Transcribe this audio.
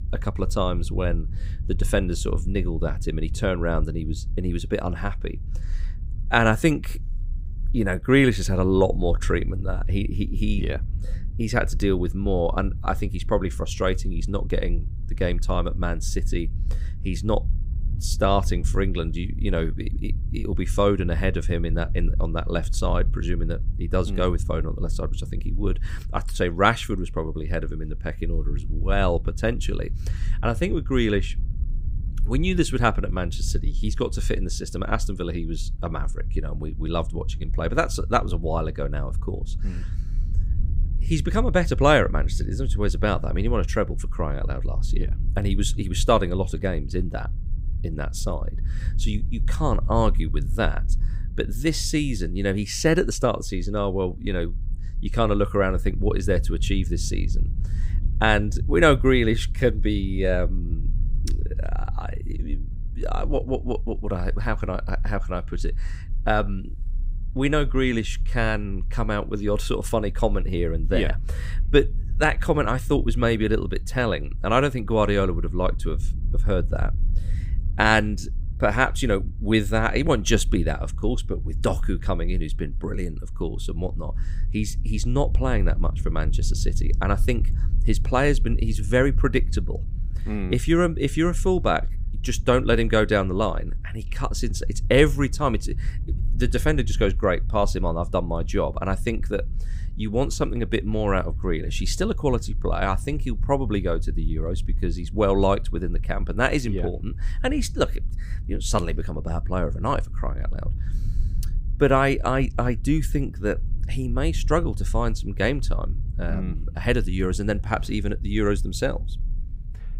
a couple of times when the defenders sort of niggled at him, and he turned around and he was and he was a bit unhappy. And I think, you know, Grealish has had a lot more treatment. Than that he he he yeah. he's had to deal with more. And I think he's probably frustrating. He's not getting the game time at Man City. He's not. Starting for England, you, you know it will be Foden ahead of him in that in on that left side, presuming that he does mm. go with Foden on the left side, which I think he would. i have to say Rashford was probably ahead of him in the pecking order as well, potentially. And I think with Grealish, we knew this would happen at Manchester City. He's got to fit in the system at Aston Villa. He was a maverick, you know. And we we loved watching him play, but that's that was a while ago now. Of course, mm. he's become a better player at Manchester. There's no two ways about that. I mean, he won a treble for crying out loud last year, yeah. and he was he was starting a lot of games in that in that side. So you, you can't argue with that. But this season, you know, he said at the start of the season, oh well, you know, you kinda of look around and think, what is there to achieve this season? And we know Grealish can be um, I, I, what, what, what, what would I how can I how can I put it? Um we know Grealish can come out with your sort of funny comment here and there. Yeah. But that comment I thought was maybe a little bit telling. And I don't think Guardiola would have liked to have have heard that and perhaps you know with that it won't just be that of course but with Doku coming in who's been brilliant of course and whatnot he's he's not playing that much for Manchester City and i think his player's been he's very predictable mm. if you're a, if you're a fullback just don't let him go down the line and he cuts in, it's every time it's the defender just goes great pass him on i've done my job and i think that you want something a bit more out of Grealish. He's still a quality player. I think he'll probably go to the Euros because he's well liked within the camp, and that is important. Yeah. And he's, look, you suddenly become a bad player overnight, for crying out loud. But I I, I do think that he may struggle to find some game time um, mm. ahead of the Euros and then perhaps even at the Euros themselves.